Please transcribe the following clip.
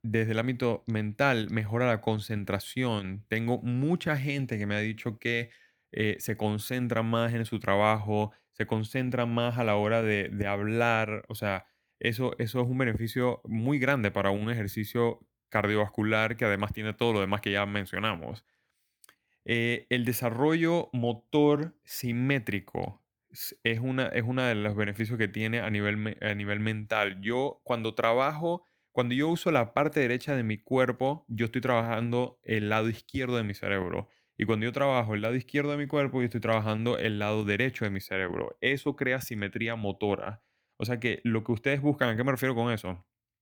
desde el ámbito mental mejora la concentración. Tengo mucha gente que me ha dicho que eh, se concentra más en su trabajo, se concentra más a la hora de, de hablar. O sea, eso, eso es un beneficio muy grande para un ejercicio cardiovascular que además tiene todo lo demás que ya mencionamos. Eh, el desarrollo motor simétrico. Es uno es una de los beneficios que tiene a nivel, a nivel mental. Yo, cuando trabajo, cuando yo uso la parte derecha de mi cuerpo, yo estoy trabajando el lado izquierdo de mi cerebro. Y cuando yo trabajo el lado izquierdo de mi cuerpo, yo estoy trabajando el lado derecho de mi cerebro. Eso crea simetría motora. O sea que lo que ustedes buscan, ¿a qué me refiero con eso?